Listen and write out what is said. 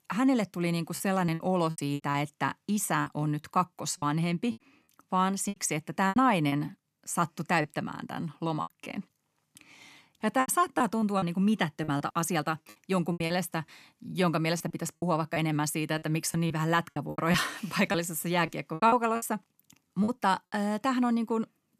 hänelle tuli niinku sellainen olo siitä, että isä on nyt kakkosvanhempi, vaan siksi, että tämä nainen sattui täyttämään tämän lomakkeen. Ja tämä saattaa tuntua niin kuin mitättömältä asialta jonkun mielestä, jonka mielestä pitäisi puhua vaikka enemmän siitä, että miksi on niin vähän lätkävuoroja paikallisessa jääkiekkokaukalossa, Mutta tähän on niin kuin